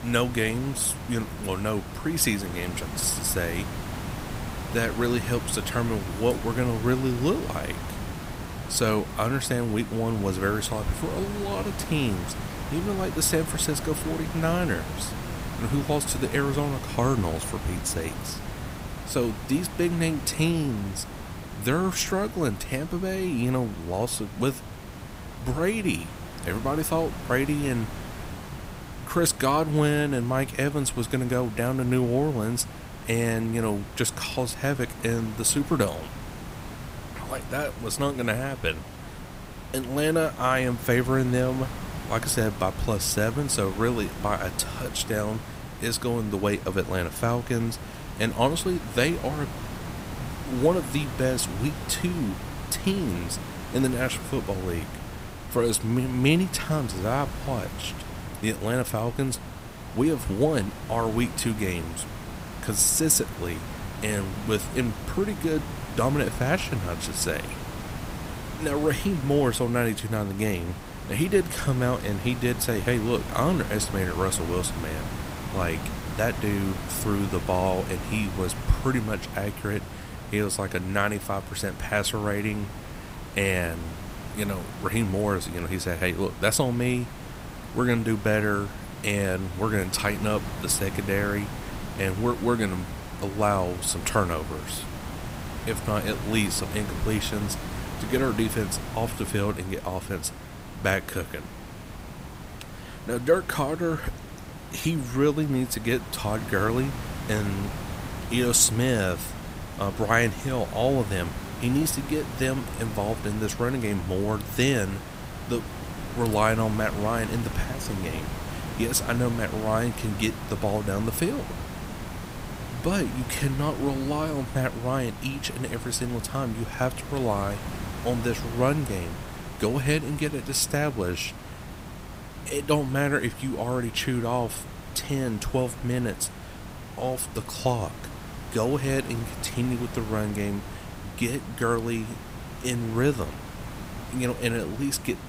no games, you know, well, no preseason games, i to say that really helps determine what we're going to really look like. So I understand week one was very sloppy for a lot of teams, even like the San Francisco 49ers. You who lost to the Arizona Cardinals for Pete's sakes? So these big name teams, they're struggling. Tampa Bay, you know, lost with Brady. Everybody thought Brady and Chris Godwin and Mike Evans was gonna go down to New Orleans and, you know, just cause havoc in the Superdome. Like that was not gonna happen. Atlanta, I am favoring them. Like I said, by plus seven, so really by a touchdown, is going the way of Atlanta Falcons, and honestly, they are one of the best Week Two teams in the National Football League. For as many times as I've watched the Atlanta Falcons, we have won our Week Two games consistently and with in pretty good, dominant fashion. I should say. Now Raheem Morris on ninety two nine the game. Now he did come out and he did say, hey, look, I underestimated Russell Wilson, man. Like that dude threw the ball and he was pretty much accurate. He was like a 95% passer rating. And you know, Raheem Morris, you know, he said, Hey, look, that's on me. We're gonna do better, and we're gonna tighten up the secondary, and we're we're gonna allow some turnovers, if not at least some incompletions, to get our defense off the field and get offense. Back cooking now, Dirk Carter. He really needs to get Todd Gurley and Eosmith, Smith, uh, Brian Hill, all of them. He needs to get them involved in this running game more than the relying on Matt Ryan in the passing game. Yes, I know Matt Ryan can get the ball down the field, but you cannot rely on Matt Ryan each and every single time, you have to rely on this run game. Go ahead and get it established. It don't matter if you already chewed off 10, 12 minutes off the clock. Go ahead and continue with the run game. Get Gurley in rhythm. You know, and at least get